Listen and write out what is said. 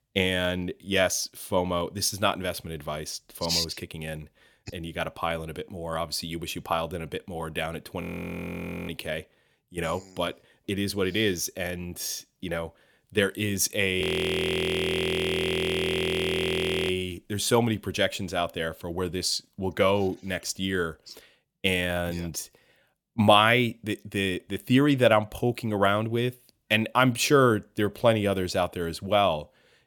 and yes fomo this is not investment advice fomo is kicking in and you got to pile in a bit more obviously you wish you piled in a bit more down at 20k you know but it is what it is and you know there is a there's so many projections out there for where this will go next year and yeah. my the, the the theory that I'm poking around with and I'm sure there are plenty others out there as well